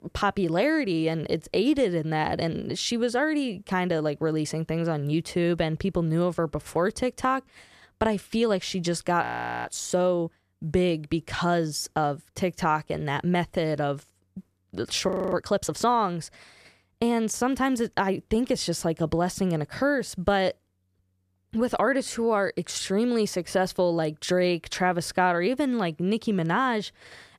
popularity and it's aided in that and she was already kind of like releasing things on YouTube and people knew of her before TikTok. But I feel like she just got so big because of TikTok and that method of short clips of songs. And sometimes it, I think it's just like a blessing and a curse. But with artists who are extremely successful, like Drake, Travis Scott, or even like Nicki Minaj